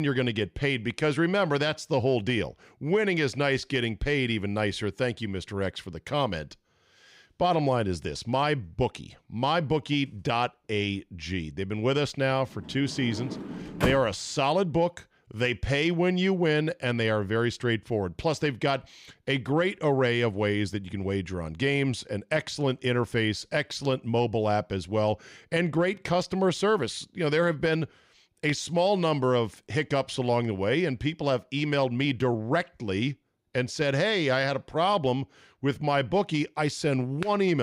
you're going to get paid because remember that's the whole deal. Winning is nice, getting paid even nicer. Thank you Mr. X for the comment. Bottom line is this, my bookie, mybookie.ag. They've been with us now for two seasons. They are a solid book they pay when you win, and they are very straightforward. Plus, they've got a great array of ways that you can wager on games, an excellent interface, excellent mobile app as well, and great customer service. You know, there have been a small number of hiccups along the way, and people have emailed me directly and said, Hey, I had a problem with my bookie. I send one